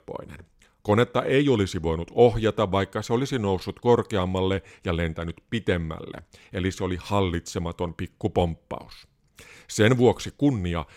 Konetta ei olisi voinut ohjata, vaikka se olisi noussut korkeammalle ja lentänyt pitemmälle, eli se oli hallitsematon pikkupomppaus. Sen vuoksi kunnia